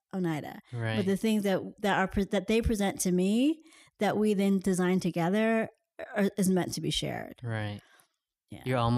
Oneida, right. but the things that that are that they present to me that we then design together are, is meant to be shared right yeah. you're